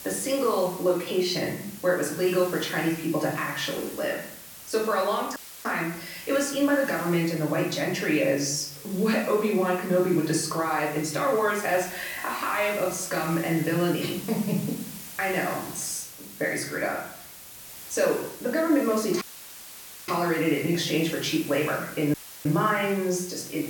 the single location where it was legal for Chinese people to actually live. So, for a long time, it was seen by the government and the white gentry as what Obi Wan Kenobi would describe in Star Wars as a hive of scum and villainy. I know, it's very screwed up. So, the government mostly tolerated it in exchange for cheap labor in the mines, just in